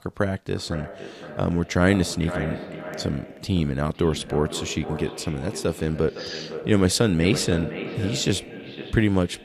practice, and um, we're trying to sneak in some team and outdoor sports so she can get some of that stuff in. But you know, my son Mason, he's just pretty much